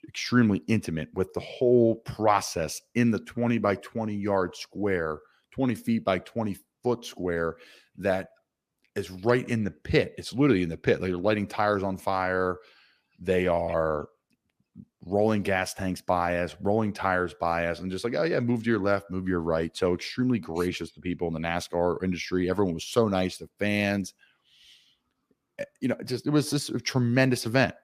extremely intimate with the whole process in the 20 by 20 yard square, 20 feet by 20 foot square that is right in the pit. It's literally in the pit. Like they're lighting tires on fire. They are. Rolling gas tanks by us, rolling tires by us, and just like, oh, yeah, move to your left, move to your right. So, extremely gracious to people in the NASCAR industry. Everyone was so nice to fans. You know, just it was this a tremendous event.